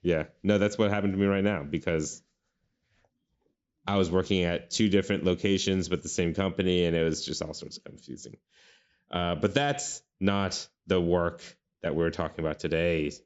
Yeah. No, that's what happened to me right now because I was working at two different locations with the same company and it was just all sorts of confusing. Uh, but that's not the work that we're talking about today.